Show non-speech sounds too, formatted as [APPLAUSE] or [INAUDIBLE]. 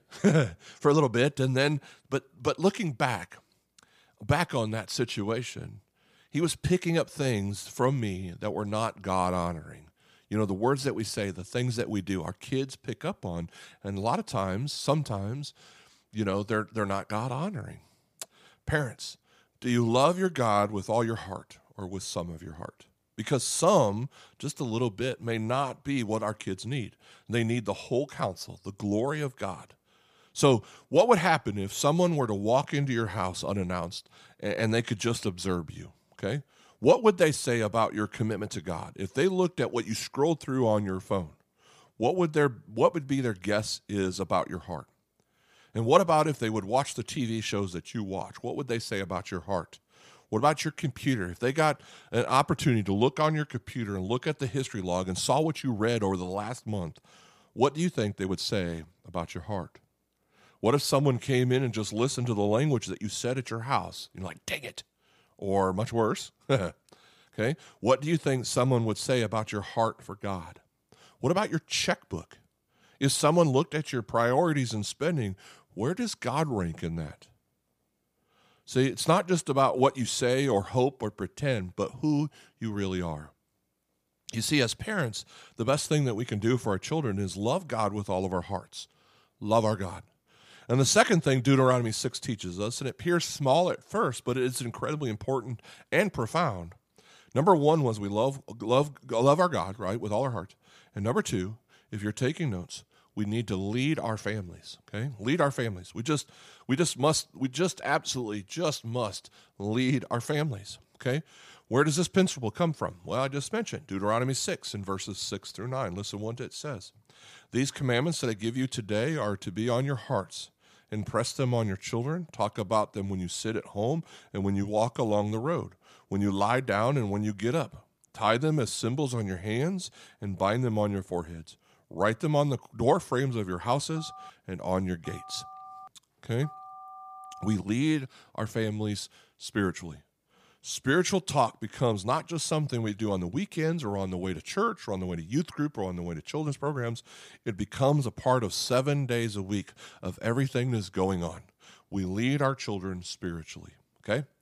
[LAUGHS] for a little bit and then but but looking back back on that situation, he was picking up things from me that were not God honoring. You know, the words that we say, the things that we do, our kids pick up on, and a lot of times, sometimes, you know, they're they're not God honoring. Parents, do you love your God with all your heart or with some of your heart? Because some, just a little bit, may not be what our kids need. They need the whole counsel, the glory of God. So what would happen if someone were to walk into your house unannounced and they could just observe you? okay? What would they say about your commitment to God? If they looked at what you scrolled through on your phone? What would their, what would be their guess is about your heart? And what about if they would watch the TV shows that you watch? What would they say about your heart? What about your computer? If they got an opportunity to look on your computer and look at the history log and saw what you read over the last month, what do you think they would say about your heart? What if someone came in and just listened to the language that you said at your house? You're like, "Dang it." Or much worse. [LAUGHS] okay? What do you think someone would say about your heart for God? What about your checkbook? If someone looked at your priorities and spending, where does God rank in that? See, it's not just about what you say or hope or pretend, but who you really are. You see, as parents, the best thing that we can do for our children is love God with all of our hearts. Love our God. And the second thing Deuteronomy 6 teaches us, and it appears small at first, but it's incredibly important and profound. Number one was we love, love, love our God, right, with all our hearts. And number two, if you're taking notes, we need to lead our families. Okay. Lead our families. We just we just must we just absolutely just must lead our families. Okay. Where does this principle come from? Well, I just mentioned Deuteronomy 6 in verses 6 through 9. Listen to what it says. These commandments that I give you today are to be on your hearts, impress them on your children. Talk about them when you sit at home and when you walk along the road, when you lie down and when you get up. Tie them as symbols on your hands and bind them on your foreheads. Write them on the door frames of your houses and on your gates. Okay? We lead our families spiritually. Spiritual talk becomes not just something we do on the weekends or on the way to church or on the way to youth group or on the way to children's programs. It becomes a part of seven days a week of everything that's going on. We lead our children spiritually. Okay?